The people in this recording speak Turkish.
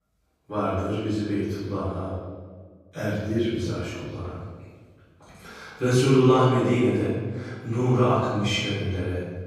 Vardır bizi Beytullah'a. Erdir bizi aşkullah'a. Resulullah Medine'de nuru akmış gönüllere.